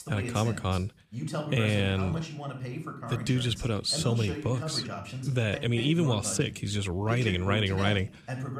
at a Comic Con, and the dude just put out so many books. That I mean, even while sick, he's just writing and writing and writing.